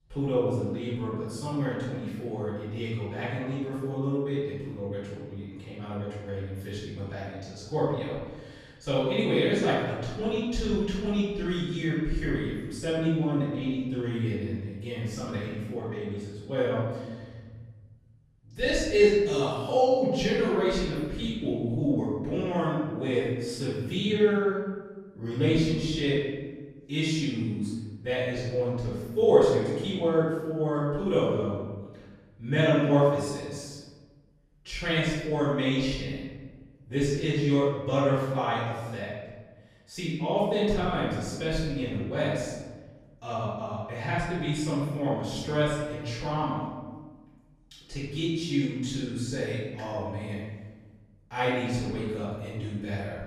Pluto was in Libra, but somewhere in 24, it did go back in Libra for a little bit. Then Pluto retrograde and came out of retrograde and officially went back into Scorpio. So anyway, there's like a 22, 23 year period from 71 to 83. And then again, some of the 84 babies as well. This is a whole generation of people who were born with severe relationship issues that is going to force. Here's a key word for Pluto, though metamorphosis, transformation. This is your butterfly effect. See, oftentimes, especially in the West, uh, uh, it has to be some form of stress and trauma. To get you to say, oh man, I need to wake up and do better